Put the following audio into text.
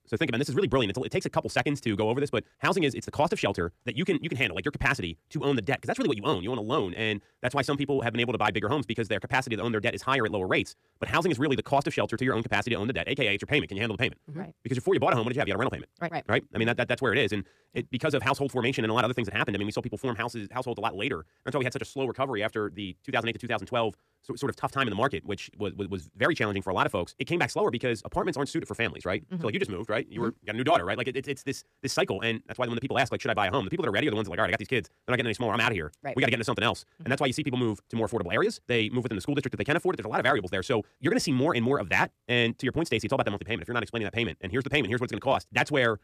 So think about and this is really brilliant. It's a, it takes a couple seconds to go over this, but housing is it's the cost of shelter that you can you can handle. Like your capacity to own the debt because that's really what you own. You own a loan, and that's why some people have been able to buy bigger homes because their capacity to own their debt is higher at lower rates. But housing is really the cost of shelter to your own capacity to own the debt. AKA, it's your payment. Can you handle the payment? Mm-hmm. Right. Because before you bought a home what did you have? you had a rental payment right right right i mean that that that's where it is and it because of household formation and a lot of other things that happened I mean we saw people form houses households a lot later until we had such a slow recovery after the two thousand eight to two thousand twelve so, sort of tough time in the market, which was was was very challenging for a lot of folks. it came back slower because apartments aren't suited for families right mm-hmm. so like you just moved right you were mm-hmm. got a new daughter right like it, it's it's this this cycle, and that's why the, when the people ask, like, should I buy a home? The people that are ready are the ones that, are like, all right, I got these kids, they're not getting any smaller, I'm out of here. Right. We got to get into something else. Mm-hmm. And that's why you see people move to more affordable areas. They move within the school district that they can afford it. There's a lot of variables there. So you're going to see more and more of that. And to your point, Stacey, it's all about that monthly payment. If you're not explaining that payment, and here's the payment, here's what it's going to cost, that's where.